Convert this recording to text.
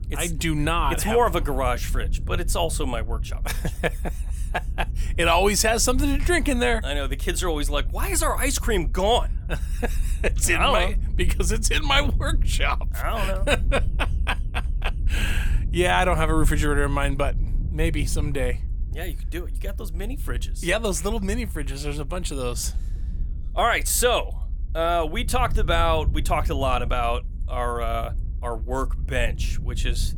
It's, I do not. It's more one. of a garage fridge, but it's also my workshop. it always has something to drink in there. I know. The kids are always like, why is our ice cream gone? it's I in my know. because it's in my workshop. I don't know. yeah, I don't have a refrigerator in mine, but maybe someday. Yeah, you could do it. You got those mini fridges. Yeah, those little mini fridges. There's a bunch of those. All right, so uh, we talked about we talked a lot about our uh, our workbench, which is